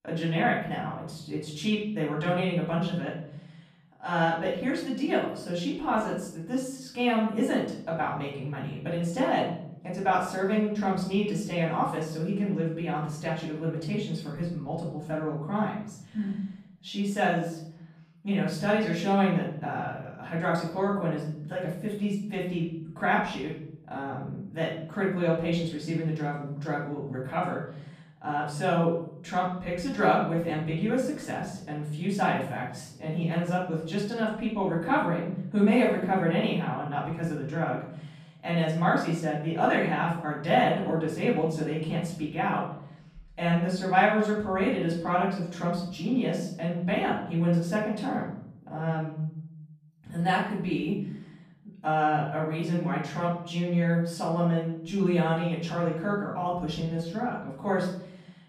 a generic now. It's it's cheap. They were donating a bunch of it. Uh, but here's the deal. So she posits that this scam isn't about making money, but instead it's about serving Trump's need to stay in office so he can live beyond the statute of limitations for his multiple federal crimes. Hmm. She says, you know, studies are showing that uh, hydroxychloroquine is like a 50 50 crapshoot um, that critically ill patients receiving the drug drug will recover. Uh, so, Trump picks a drug with ambiguous success and few side effects, and he ends up with just enough people recovering who may have recovered anyhow and not because of the drug and As Marcy said, the other half are dead or disabled, so they can't speak out and The survivors are paraded as products of trump's genius and Bam, he wins a second term um and that could be. Uh, a reason why Trump Jr., Solomon, Giuliani, and Charlie Kirk are all pushing this drug. Of course,